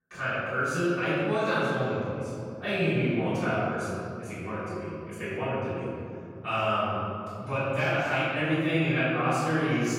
kind of person. I well, it's not his only place. I think he can be a world title person if he wanted to be, if they wanted to be. Um, but that height and everything in that roster, he's